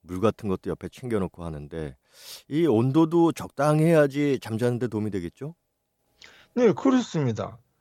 물 같은 것도 옆에 챙겨놓고 하는데 이 온도도 적당해야 잠자는 데 도움이 되겠죠? 네 그렇습니다.